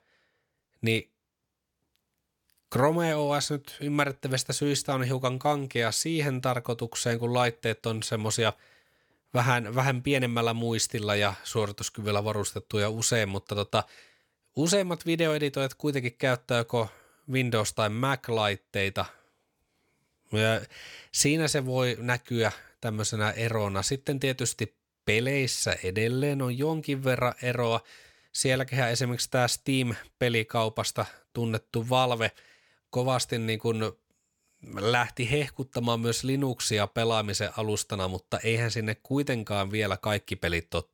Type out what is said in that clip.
niin Chrome OS nyt ymmärrettävästä syistä on hiukan kankea siihen tarkoitukseen, kun laitteet on semmoisia vähän, vähän, pienemmällä muistilla ja suorituskyvyllä varustettuja usein, mutta tota, useimmat videoeditoit kuitenkin käyttää joko Windows- tai Mac-laitteita. siinä se voi näkyä tämmöisenä erona. Sitten tietysti peleissä edelleen on jonkin verran eroa. Sielläkin esimerkiksi tämä Steam-pelikaupasta tunnettu valve – Kovasti niin kun lähti hehkuttamaan myös Linuxia pelaamisen alustana, mutta eihän sinne kuitenkaan vielä kaikki pelit ole